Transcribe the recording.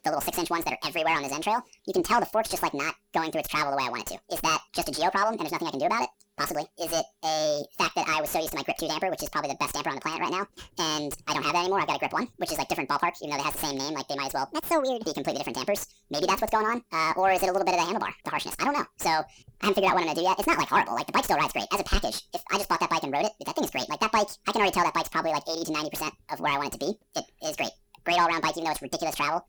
the little six inch ones that are everywhere on this end trail, you can tell the forks just like not going through its travel the way I want it to. Is that just a geo problem? And there's nothing I can do about it. Possibly. Is it? a fact that I was so used to my Grip 2 damper, which is probably the best damper on the planet right now. And I don't have that anymore. I've got a Grip 1, which is like different ballpark even though it has the same name, like they might as well. That's so weird. Be completely different dampers. Maybe that's what's going on, uh or is it a little bit of the handlebar, the harshness? I don't know. So I haven't figured out what I'm going to do yet. It's not like horrible. Like the bike still rides great. As a package, if I just bought that bike and rode it, that thing is great. Like that bike, I can already tell that bike's probably like 80 to 90% of where I want it to be. It is great. Great all around bike, even though it's ridiculous travel.